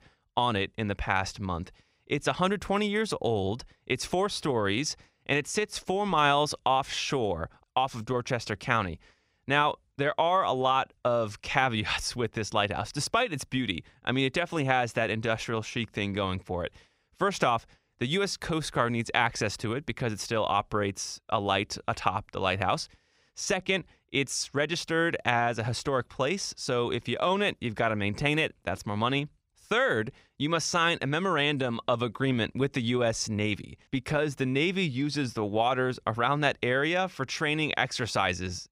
on it in the past month. It's 120 years old, it's four stories, and it sits four miles offshore off of Dorchester County. Now, there are a lot of caveats with this lighthouse, despite its beauty. I mean, it definitely has that industrial chic thing going for it. First off, the US Coast Guard needs access to it because it still operates a light atop the lighthouse. Second, it's registered as a historic place. So if you own it, you've got to maintain it. That's more money third you must sign a memorandum of agreement with the us navy because the navy uses the waters around that area for training exercises